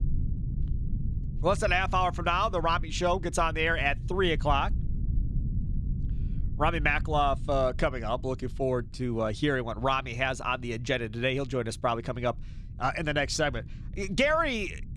Less than a half hour from now, the Rami show gets on the air at 3 o'clock. Rami Makloff uh, coming up. Looking forward to uh, hearing what Rami has on the agenda today. He'll join us probably coming up uh, in the next segment. Gary